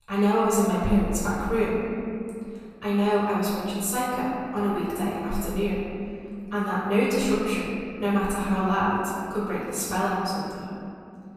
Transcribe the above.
I know I was in my parents' back room. I know I was watching Psycho on a weekday afternoon, and that no disruption, no matter how loud, could break the spell I was under.